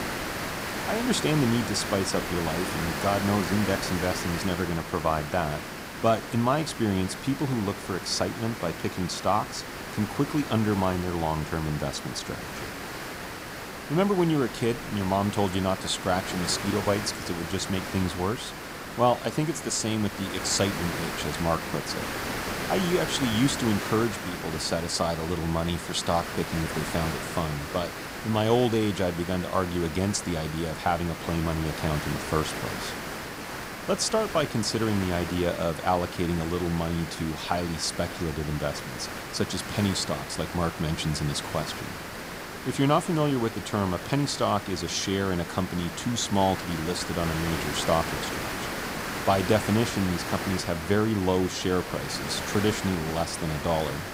I understand the need to spice up your life, and God knows index investing is never going to provide that. But in my experience, people who look for excitement by picking stocks can quickly undermine their long term investment strategy. Remember when you were a kid and your mom told you not to scratch your mosquito bites because it would just make things worse? Well, I think it's the same with the excitement itch, as Mark puts it. I actually used to encourage people to set aside a little money for stock picking if they found it fun, but in my old age I've begun to argue against the idea of having a play money account in the first place. Let's start by considering the idea of allocating a little money to highly speculative investments, such as penny stocks, like Mark mentions in his question. If you're not familiar with the term, a penny stock is a share in a company too small to be listed on a major stock exchange. By definition, these companies have very low share prices, traditionally less than a dollar.